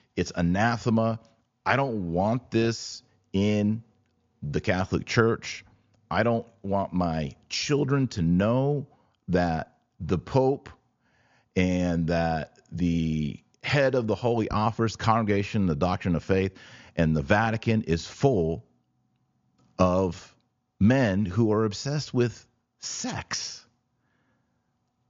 It's anathema. I don't want this in the Catholic Church. I don't want my children to know that the Pope and that the head of the Holy Office congregation, the doctrine of faith, and the Vatican is full of men who are obsessed with sex